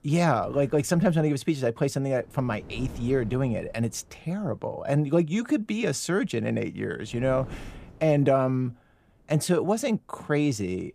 yeah, like like sometimes when I give speeches, I play something like from my eighth year doing it, and it's terrible. And like you could be a surgeon in eight years, you know. And um, and so it wasn't crazy.